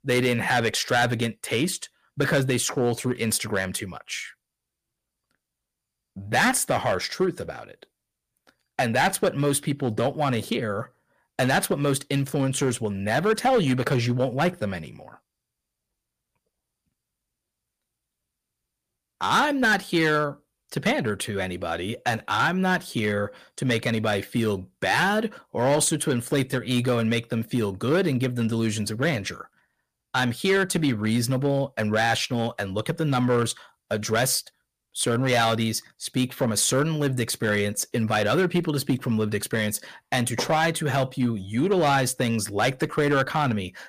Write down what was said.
they didn't have extravagant taste because they scroll through Instagram too much. That's the harsh truth about it. And that's what most people don't want to hear. And that's what most influencers will never tell you because you won't like them anymore. I'm not here. To pander to anybody, and I'm not here to make anybody feel bad or also to inflate their ego and make them feel good and give them delusions of grandeur. I'm here to be reasonable and rational and look at the numbers addressed. Certain realities speak from a certain lived experience, invite other people to speak from lived experience, and to try to help you utilize things like the creator economy,